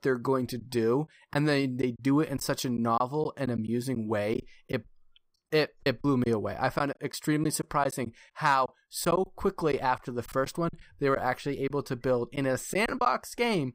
they're going to do, and they they do it in such a novel and amusing way. It it it blew me away. I found it extremely surprising how so quickly after the first one they were actually able to build in a sandbox game